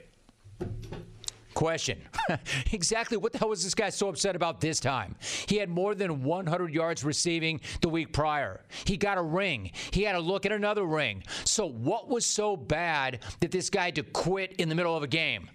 Question. exactly what the hell was this guy so upset about this time? He had more than 100 yards receiving the week prior. He got a ring. He had a look at another ring. So, what was so bad that this guy had to quit in the middle of a game?